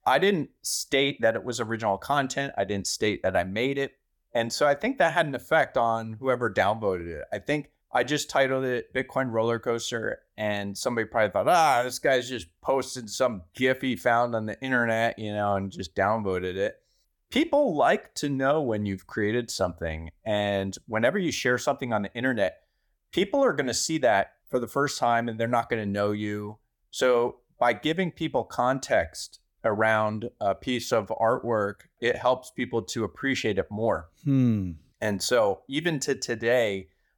I didn't state that it was original content, I didn't state that I made it. And so I think that had an effect on whoever downvoted it. I think. I just titled it "Bitcoin Roller Coaster," and somebody probably thought, "Ah, this guy's just posted some gif he found on the internet," you know, and just downloaded it. People like to know when you've created something, and whenever you share something on the internet, people are going to see that for the first time, and they're not going to know you. So, by giving people context around a piece of artwork, it helps people to appreciate it more. Hmm. And so, even to today.